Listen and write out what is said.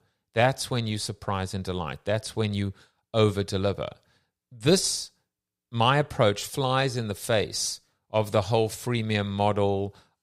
that's when you surprise and delight. That's when you over deliver. This my approach flies in the face of the whole freemium model.